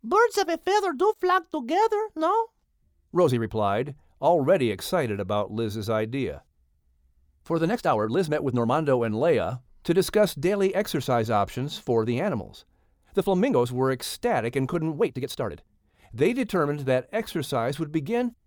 birds of a feather do flock together, no? Rosie replied, already excited about Liz's idea. For the next hour, Liz met with Normando and Leia to discuss daily exercise options for the animals. The flamingos were ecstatic and couldn't wait to get started. They determined that exercise would begin